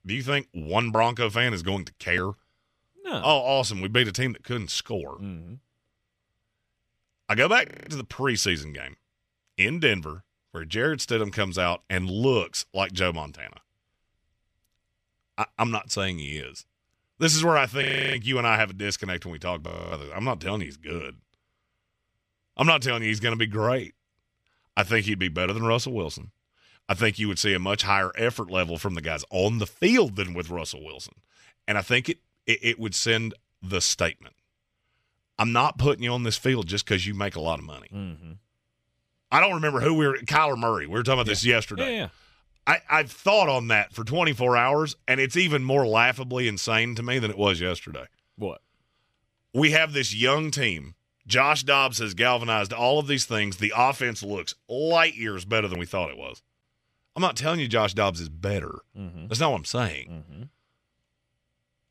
Do you think one Bronco fan is going to care? No. Oh, awesome. We beat a team that couldn't score. Mm-hmm. I go back to the preseason game in Denver where Jared Stidham comes out and looks like Joe Montana. I'm not saying he is. This is where I think you and I have a disconnect when we talk about this. I'm not telling you he's good. I'm not telling you he's going to be great. I think he'd be better than Russell Wilson. I think you would see a much higher effort level from the guys on the field than with Russell Wilson. And I think it it, it would send the statement: I'm not putting you on this field just because you make a lot of money. Mm-hmm. I don't remember who we were. Kyler Murray. We were talking about yeah. this yesterday. Yeah. yeah. I, I've thought on that for 24 hours, and it's even more laughably insane to me than it was yesterday. What? We have this young team. Josh Dobbs has galvanized all of these things. The offense looks light years better than we thought it was. I'm not telling you Josh Dobbs is better. Mm-hmm. That's not what I'm saying.